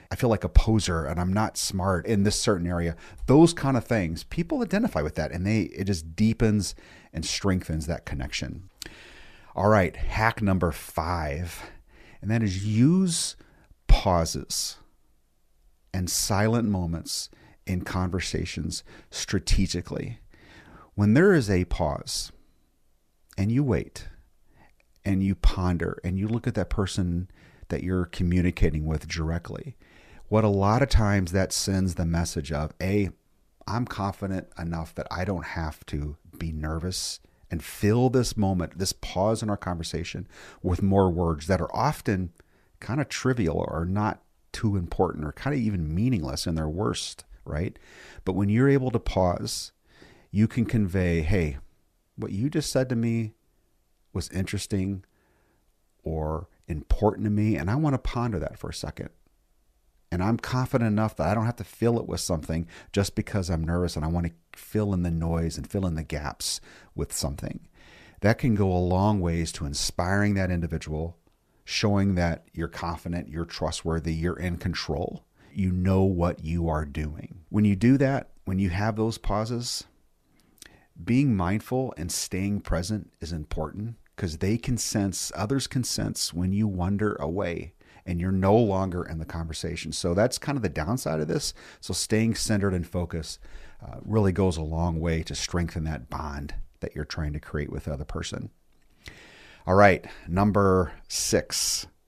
I feel like a poser and I'm not smart in this certain area. Those kind of things people identify with that and they it just deepens and strengthens that connection. All right, hack number 5 and that is use pauses and silent moments in conversations strategically. When there is a pause and you wait and you ponder and you look at that person that you're communicating with directly. What a lot of times that sends the message of A, I'm confident enough that I don't have to be nervous and fill this moment, this pause in our conversation with more words that are often kind of trivial or not too important or kind of even meaningless in their worst, right? But when you're able to pause, you can convey, hey, what you just said to me was interesting or important to me and i want to ponder that for a second and i'm confident enough that i don't have to fill it with something just because i'm nervous and i want to fill in the noise and fill in the gaps with something that can go a long ways to inspiring that individual showing that you're confident you're trustworthy you're in control you know what you are doing when you do that when you have those pauses being mindful and staying present is important because they can sense others can sense when you wander away and you're no longer in the conversation. So that's kind of the downside of this. So staying centered and focused uh, really goes a long way to strengthen that bond that you're trying to create with the other person. All right, number six,